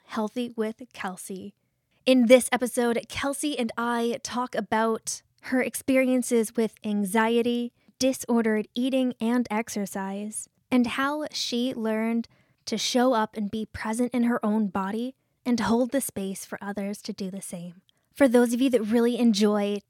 Healthy with Kelsey. In this episode, Kelsey and I talk about her experiences with anxiety, disordered eating, and exercise. And how she learned to show up and be present in her own body and to hold the space for others to do the same. For those of you that really enjoy